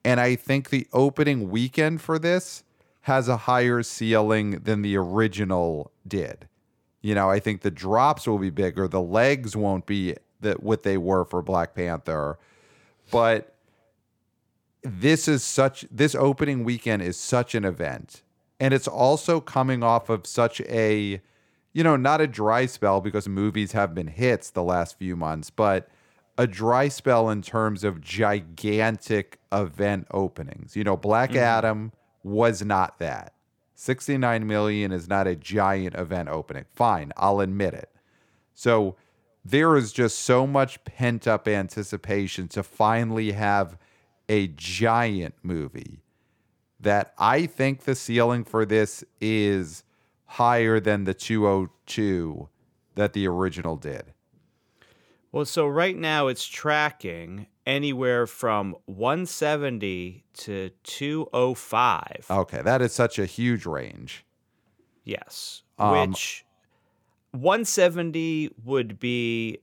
and i think the opening weekend for this has a higher ceiling than the original did you know i think the drops will be bigger the legs won't be that what they were for black panther but this is such this opening weekend is such an event and it's also coming off of such a you know not a dry spell because movies have been hits the last few months but a dry spell in terms of gigantic event openings. You know, Black mm-hmm. Adam was not that. 69 million is not a giant event opening. Fine, I'll admit it. So there is just so much pent up anticipation to finally have a giant movie that I think the ceiling for this is higher than the 202 that the original did. Well, so right now it's tracking anywhere from one seventy to two oh five. Okay, that is such a huge range. Yes. Um, Which one seventy would be